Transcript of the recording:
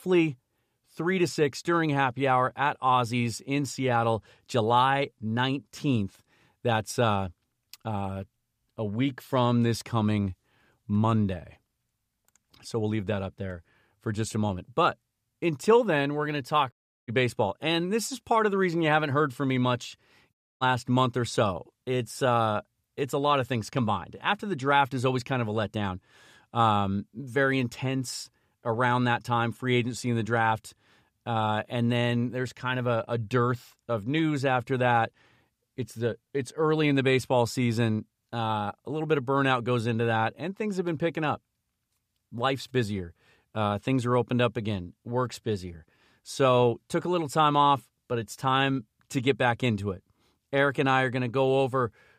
three to six during happy hour at Aussies in Seattle, July 19th. That's uh, uh, a week from this coming Monday. So we'll leave that up there. For just a moment. But until then, we're going to talk mostly baseball. And this is part of the reason you haven't heard from me much last month or so. It's, uh, it's a lot of things combined. After the draft is always kind of a letdown, um, very intense around that time, free agency in the draft. Uh, and then there's kind of a, a dearth of news after that. It's, the, it's early in the baseball season, uh, a little bit of burnout goes into that, and things have been picking up. Life's busier. Uh, things are opened up again. Works busier. So took a little time off, but it's time to get back into it. Eric and I are going to go over